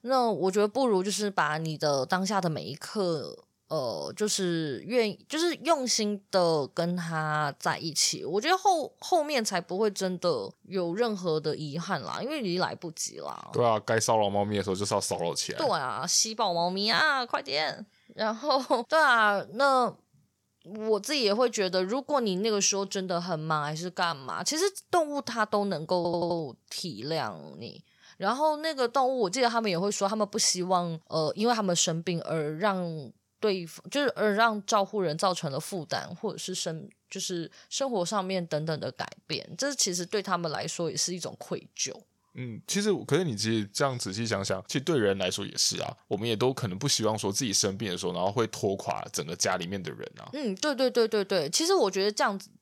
那我觉得不如就是把你的当下的每一刻，呃，就是愿意，就是用心的跟他在一起。我觉得后后面才不会真的有任何的遗憾啦，因为你来不及啦。对啊，该骚扰猫咪的时候就是要骚扰起来。对啊，吸爆猫咪啊，快点！然后，对啊，那我自己也会觉得，如果你那个时候真的很忙还是干嘛，其实动物它都能够体谅你。然后那个动物，我记得他们也会说，他们不希望呃，因为他们生病而让对方就是而让照顾人造成了负担，或者是生就是生活上面等等的改变，这其实对他们来说也是一种愧疚。嗯，其实可是你其实这样仔细想想，其实对人来说也是啊。我们也都可能不希望说自己生病的时候，然后会拖垮整个家里面的人啊。嗯，对对对对对，其实我觉得这样